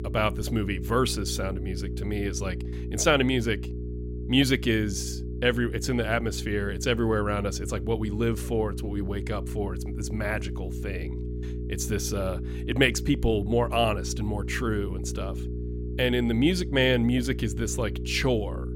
about this movie versus Sound of Music to me is like in Sound of Music, music is every it's in the atmosphere it's everywhere around us it's like what we live for it's what we wake up for it's this magical thing it's this uh, it makes people more honest and more true and stuff and in the music man music is this like chore